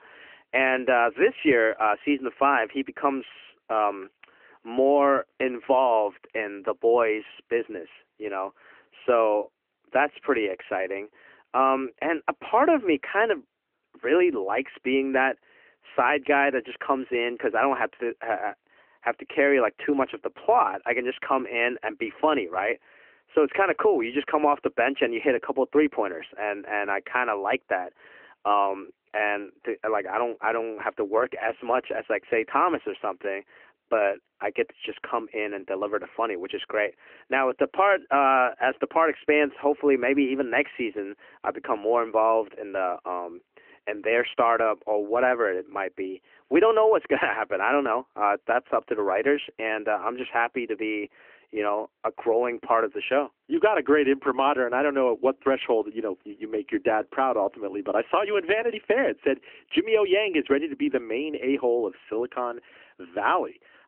And uh, this year, uh, season five, he becomes. Um, more involved in the boys' business, you know. So that's pretty exciting. Um, and a part of me kind of really likes being that side guy that just comes in because I don't have to ha, have to carry like too much of the plot. I can just come in and be funny, right? So it's kind of cool. You just come off the bench and you hit a couple three pointers, and and I kind of like that. Um, and to, like I don't I don't have to work as much as like say Thomas or something. But I get to just come in and deliver the funny, which is great. Now, with the part, uh, as the part expands, hopefully, maybe even next season, I become more involved in the, and um, their startup or whatever it might be. We don't know what's gonna happen. I don't know. Uh, that's up to the writers, and uh, I'm just happy to be, you know, a growing part of the show. You got a great imprimatur, and I don't know at what threshold, you know, you, you make your dad proud ultimately. But I saw you in Vanity Fair. It said Jimmy O Yang is ready to be the main a hole of Silicon Valley.